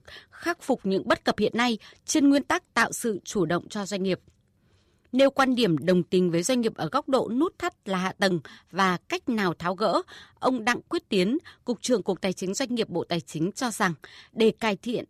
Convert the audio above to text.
khắc phục những bất cập hiện nay trên nguyên tắc tạo sự chủ động cho doanh nghiệp nêu quan điểm đồng tình với doanh nghiệp ở góc độ nút thắt là hạ tầng và cách nào tháo gỡ ông đặng quyết tiến cục trưởng cục tài chính doanh nghiệp bộ tài chính cho rằng để cải thiện